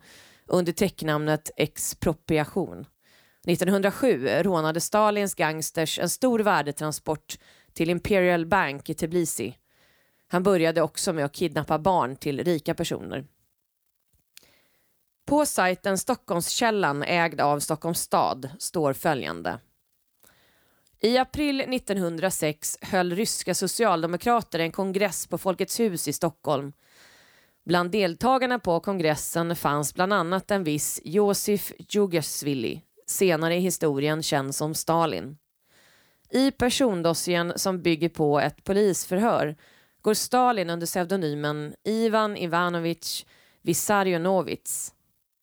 under tecknamnet expropriation. 1907 rånade Stalins gangsters en stor värdetransport till Imperial Bank i Tbilisi han började också med att kidnappa barn till rika personer. På sajten Stockholmskällan, ägd av Stockholms stad, står följande. I april 1906 höll ryska socialdemokrater en kongress på Folkets hus i Stockholm. Bland deltagarna på kongressen fanns bland annat en viss Josef Jugosvili, senare i historien känd som Stalin. I persondossien som bygger på ett polisförhör Stalin under pseudonymen Ivan Ivanovich Visarionovits.